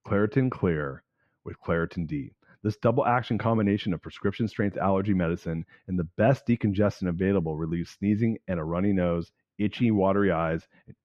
Claritin clear with Claritin D. This double action combination of prescription strength allergy medicine and the best decongestant available relieves sneezing and a runny nose itchy watery eyes and